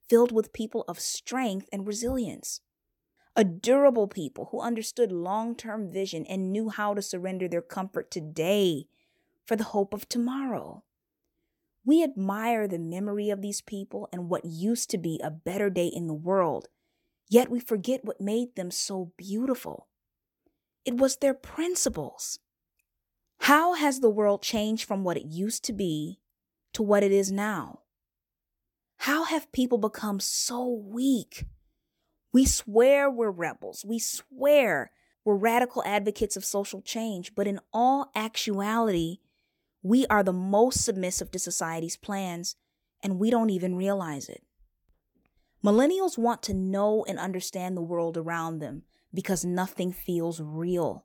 Filled with people of strength and resilience, a durable people who understood long term vision and knew how to surrender their comfort today for the hope of tomorrow. We admire the memory of these people and what used to be a better day in the world, yet we forget what made them so beautiful. It was their principles. How has the world changed from what it used to be to what it is now? How have people become so weak? We swear we're rebels. We swear we're radical advocates of social change. But in all actuality, we are the most submissive to society's plans and we don't even realize it. Millennials want to know and understand the world around them because nothing feels real